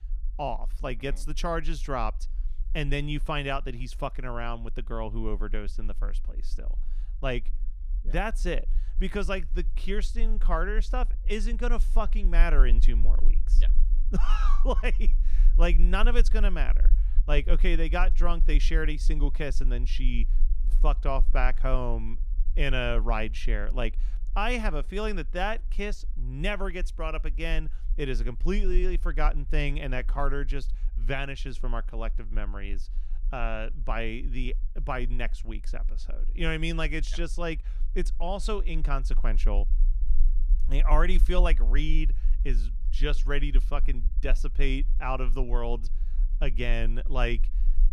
off, like gets mm-hmm. the charges dropped, and then you find out that he's fucking around with the girl who overdosed in the first place still. Like yeah. that's it. Because like the Kirsten Carter stuff isn't gonna fucking matter in two more weeks. Yeah. like, like none of it's gonna matter. Like, okay, they got drunk, they shared a single kiss, and then she fucked off back home in a ride share. Like I have a feeling that that kiss never gets brought up again. It is a completely forgotten thing and that Carter just vanishes from our collective memories uh by the by next week's episode. You know what I mean? Like it's yeah. just like it's also inconsequential. I already feel like Reed is just ready to fucking dissipate out of the world again. Like